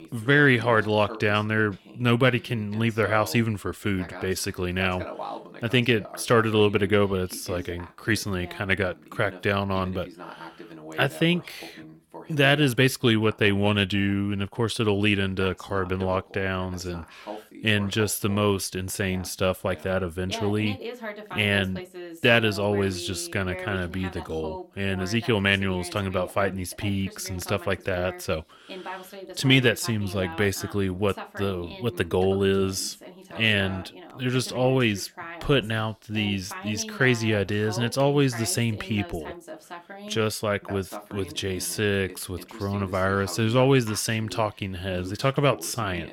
very hard lockdown there nobody can leave their house even for food basically now i think it started a little bit ago but it's like increasingly kind of got cracked down on but i think that is basically what they want to do and of course it'll lead into carbon lockdowns and and just the most insane stuff like that eventually and that is always just going to kind of be the goal. And Ezekiel Emanuel is talking about fighting these peaks and stuff like that. So to me that seems like basically what the what the goal is and they're just always putting out these these crazy ideas and it's always the same people. Just like with with J6, with coronavirus, there's always the same talking heads. They talk about